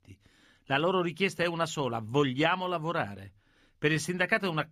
La loro richiesta è una sola: vogliamo lavorare. Per il sindacato, è una